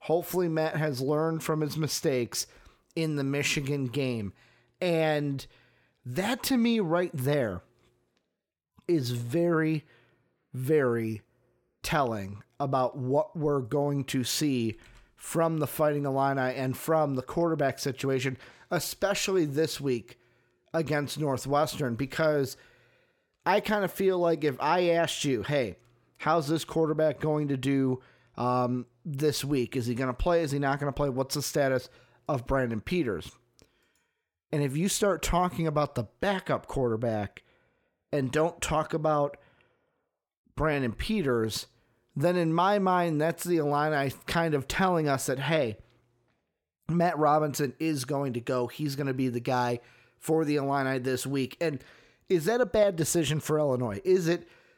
hopefully matt has learned from his mistakes in the michigan game and that to me right there is very very Telling about what we're going to see from the fighting Illini and from the quarterback situation, especially this week against Northwestern, because I kind of feel like if I asked you, hey, how's this quarterback going to do um, this week? Is he going to play? Is he not going to play? What's the status of Brandon Peters? And if you start talking about the backup quarterback and don't talk about Brandon Peters, then, in my mind, that's the Illini kind of telling us that, hey, Matt Robinson is going to go. He's going to be the guy for the Illini this week. And is that a bad decision for Illinois? Is it